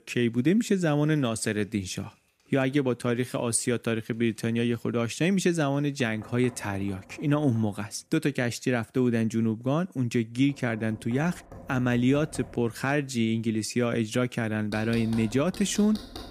کی بوده میشه زمان ناصر الدین شاه یا اگه با تاریخ آسیا تاریخ بریتانیا یه خود آشنایی میشه زمان جنگ های تریاک اینا اون موقع است دو تا کشتی رفته بودن جنوبگان اونجا گیر کردن تو یخ عملیات پرخرجی انگلیسی ها اجرا کردن برای نجاتشون